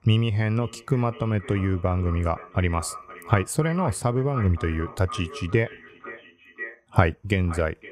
耳編の聞くまとめという番組があります。はい、それのサブ番組という立ち位置で、はい、現在、